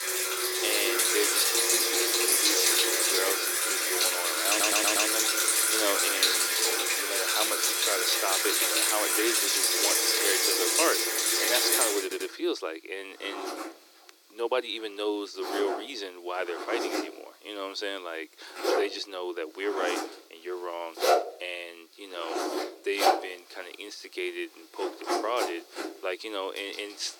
and they're just completely oblivious to whatever else is, is going on around them, you know. And no matter how much you try to stop it, no matter how much they just want to tear each other apart, and that's kind of what it feels like. And and nobody even knows the real reason why they're fighting anymore. You know what I'm saying? Like, but they just know that we're right and you're wrong. And, you know, they've been kind of instigated and poked and prodded, like, you know, and, and